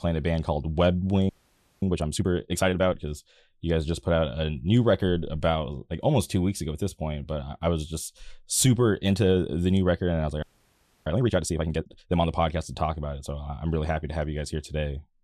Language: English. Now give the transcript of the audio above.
a band called webwing which I'm super excited about because you guys just put out a new record about like almost two weeks ago at this point but I, I was just super into the new record and I was like all right let me reach out to see if I can get them on the podcast to talk about it so I'm really happy to have you guys here today